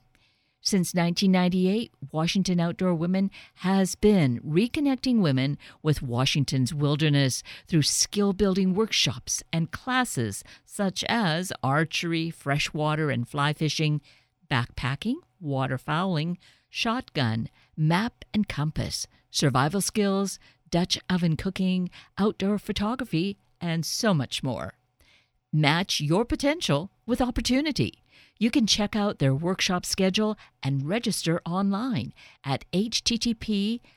since 1998 washington outdoor women has been reconnecting women with washington's wilderness through skill building workshops and classes such as archery freshwater and fly fishing backpacking waterfowling shotgun map and compass survival skills dutch oven cooking outdoor photography and so much more match your potential with opportunity you can check out their workshop schedule and register online at